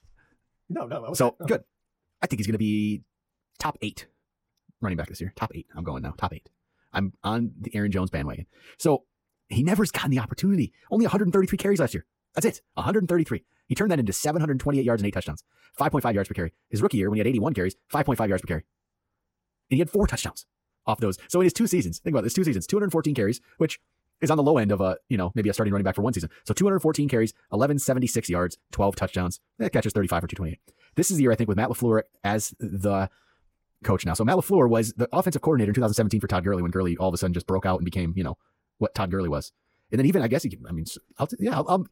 No, no. I was so oh. good. I think he's gonna be top eight running back this year. Top eight. I'm going now. Top eight. I'm on the Aaron Jones bandwagon. So he never's gotten the opportunity. Only 133 carries last year. That's it. 133. He turned that into 728 yards and eight touchdowns. 5.5 yards per carry. His rookie year, when he had 81 carries, 5.5 yards per carry. And he had four touchdowns off those. So in his two seasons, think about this: two seasons, two hundred fourteen carries, which is on the low end of a you know maybe a starting running back for one season. So two hundred fourteen carries, eleven seventy six yards, twelve touchdowns. That catches thirty five for two twenty eight. This is the year I think with Matt Lafleur as the coach now. So Matt Lafleur was the offensive coordinator in two thousand seventeen for Todd Gurley when Gurley all of a sudden just broke out and became you know. What Todd Gurley was, and then even I guess he can. I mean, I'll t- yeah, I'll, I'll,